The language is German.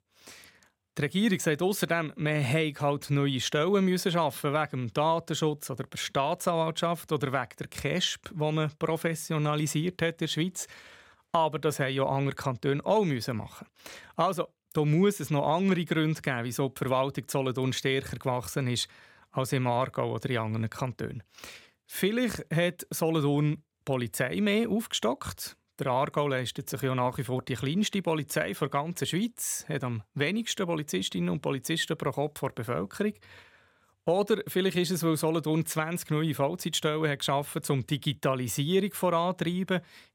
Die Regierung sagt außerdem, wir halt neue Stellen müssen schaffen müssen, wegen dem Datenschutz oder der Staatsanwaltschaft oder wegen der KESB, die man professionalisiert hat in der Schweiz. Aber das mussten auch ja andere Kantone auch müssen machen. Also, hier muss es noch andere Gründe geben, wieso die Verwaltung in stärker gewachsen ist als im Aargau oder in anderen Kantonen. Vielleicht hat Soledon Polizei mehr aufgestockt. Der Aargau leistet sich ja nach wie vor die kleinste Polizei der ganzen Schweiz, hat am wenigsten Polizistinnen und Polizisten pro Kopf der Bevölkerung. Oder vielleicht ist es, weil Soledun 20 neue Vollzeitstellen geschaffen geschaffen, um Digitalisierung vorantreiben,